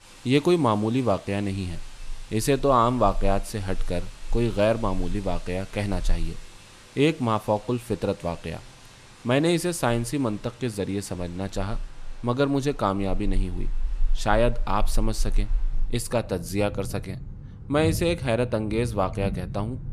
یہ کوئی معمولی واقعہ نہیں ہے اسے تو عام واقعات سے ہٹ کر کوئی غیر معمولی واقعہ کہنا چاہیے ایک مافوق الفطرت واقعہ میں نے اسے سائنسی منطق کے ذریعے سمجھنا چاہا مگر مجھے کامیابی نہیں ہوئی شاید آپ سمجھ سکیں اس کا تجزیہ کر سکیں میں اسے ایک حیرت انگیز واقعہ کہتا ہوں